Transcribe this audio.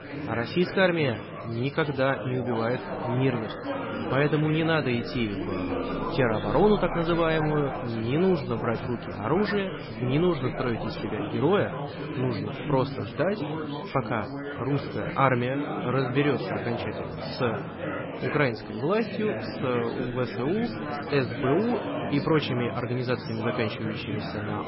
а российская армия никогда не убивает мирных. Поэтому не надо идти в тероборону так называемую, не нужно брать в руки оружие, не нужно строить из себя героя, нужно просто ждать, пока русская армия разберется окончательно с украинской властью, с ВСУ, с СБУ и прочими организациями, заканчивающимися на